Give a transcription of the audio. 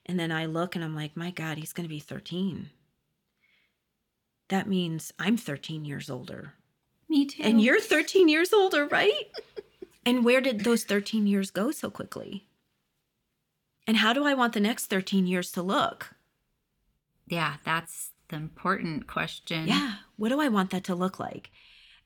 And then I look and I'm like, my God, he's going to be 13. That means I'm 13 years older. Me too. And you're 13 years older, right? and where did those 13 years go so quickly? And how do I want the next 13 years to look? Yeah, that's the important question. Yeah, what do I want that to look like?